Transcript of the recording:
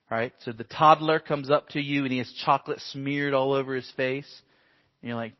right so the toddler comes up to you and he has chocolate smeared all over his face and you're like,